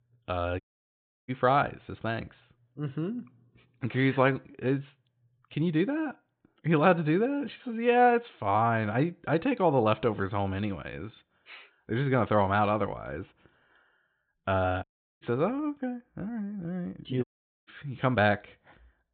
uh, free fries Says, thanks. Mm-hmm. And he's like, "Is can you do that? Are you allowed to do that?" She says, "Yeah, it's fine. I, I take all the leftovers home, anyways." They're just gonna throw them out. Otherwise, uh, he says, "Oh, okay, all right, all right." Yeah. You You come back.